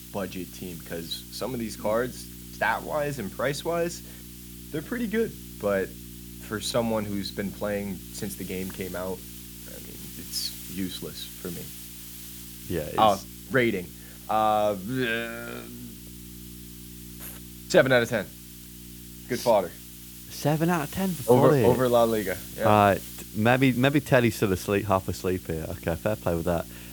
budget team cuz some of these mm-hmm. cards Stat-wise and price-wise, they're pretty good. But for someone who's been playing since the game came out, I mean, it's useless for me. Yeah, it's... Uh, rating. Uh, 7 out of 10. Good fodder. Seven out of ten for four over La Liga. All yeah. right, uh, maybe maybe Teddy's still asleep, half asleep here. Okay, fair play with that.